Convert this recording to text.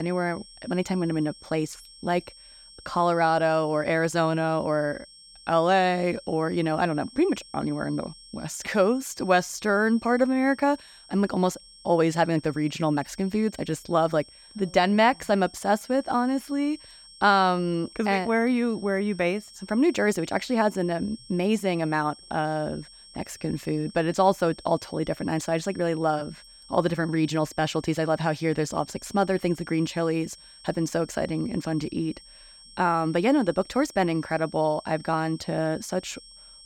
anywhere anytime when i'm in a place like Colorado or Arizona or LA or you know I don't know pretty much anywhere in the West Coast Western part of America I'm like almost always having like the regional Mexican foods I just love like the DenMex I'm obsessed with honestly because um, where are you where are you based I'm from New Jersey which actually has an amazing amount of Mexican food but it's also all totally different and so I just like really love all the different regional specialties I love how here there's obviously like other things the green chilies have been so exciting and fun to eat. Um, but, yeah, know, the book tour's been incredible. I've gone to such